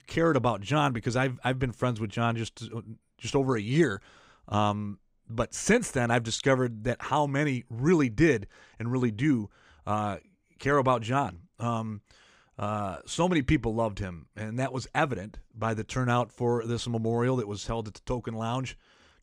cared about John because I've I've been friends with John just just over a year, um, but since then I've discovered that how many really did and really do. Uh, care about John. Um uh so many people loved him and that was evident by the turnout for this memorial that was held at the Token Lounge